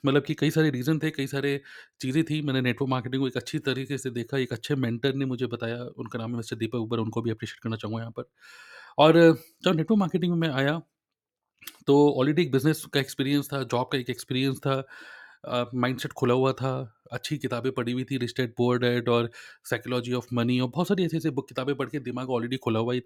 मतलब कि कई सारे रीज़न थे कई सारे चीज़ें थी मैंने नेटवर्क मार्केटिंग को एक अच्छी तरीके से देखा एक अच्छे मेंटर ने मुझे बताया उनका नाम है मिस्टर दीपक उबर उनको भी अप्रिशिएट करना चाहूँगा यहाँ पर और जब नेटवर्क मार्केटिंग में मैं आया तो ऑलरेडी एक बिजनेस का एक्सपीरियंस था जॉब का एक एक्सपीरियंस था माइंड सेट खुला हुआ था अच्छी किताबें पढ़ी हुई थी रिस्टेड बोर्ड एड और साइकोलॉजी ऑफ मनी और बहुत सारी ऐसी ऐसी बुक किताबें पढ़ के दिमाग ऑलरेडी खुला हुआ ही